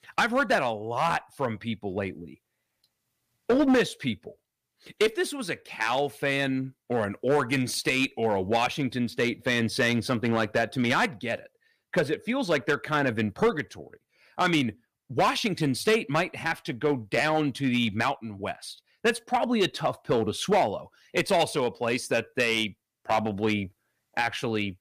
I've heard that a lot from people lately. Old Miss people, if this was a Cal fan or an Oregon State or a Washington State fan saying something like that to me, I'd get it because it feels like they're kind of in purgatory. I mean, Washington State might have to go down to the Mountain West. That's probably a tough pill to swallow. It's also a place that they probably actually